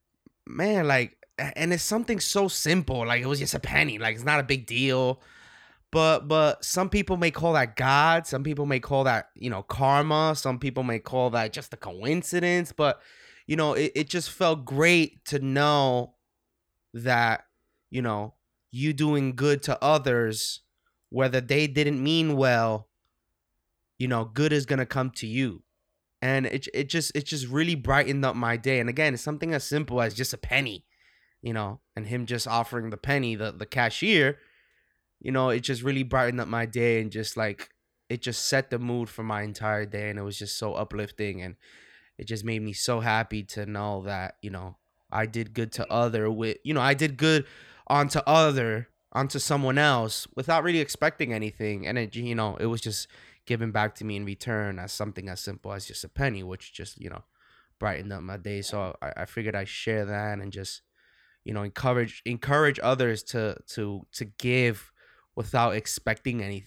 man like and it's something so simple like it was just a penny like it's not a big deal but but some people may call that god some people may call that you know karma some people may call that just a coincidence but you know it, it just felt great to know that you know you doing good to others whether they didn't mean well you know good is going to come to you and it, it, just, it just really brightened up my day. And again, it's something as simple as just a penny, you know, and him just offering the penny, the, the cashier, you know, it just really brightened up my day and just like, it just set the mood for my entire day. And it was just so uplifting. And it just made me so happy to know that, you know, I did good to other with, you know, I did good onto other, onto someone else without really expecting anything. And it, you know, it was just, given back to me in return as something as simple as just a penny which just you know brightened up my day so I, I figured i'd share that and just you know encourage encourage others to to to give without expecting